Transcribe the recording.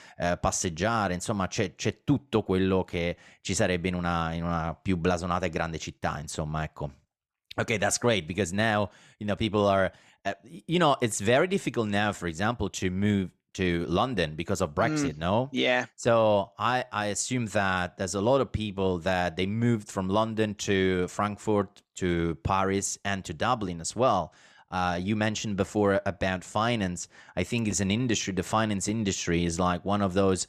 eh, passeggiare insomma c'è, c'è tutto quello che ci sarebbe in una, in una più blasonata e grande città insomma ecco ok that's great because now you know people are you know it's very difficult now for example to move to london because of brexit mm, no yeah so i i assume that there's a lot of people that they moved from london to frankfurt to paris and to dublin as well uh you mentioned before about finance i think it's an industry the finance industry is like one of those